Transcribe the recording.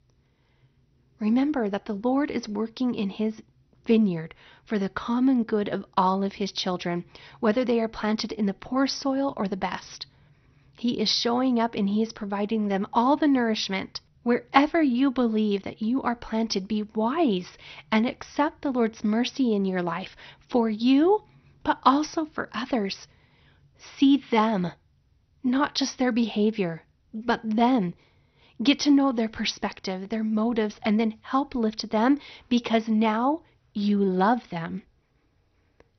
Remember that the Lord is working in his vineyard for the common good of all of his children, whether they are planted in the poor soil or the best. He is showing up and he is providing them all the nourishment. Wherever you believe that you are planted, be wise and accept the Lord's mercy in your life for you but also for others. See them, not just their behavior, but them. Get to know their perspective, their motives, and then help lift them because now you love them.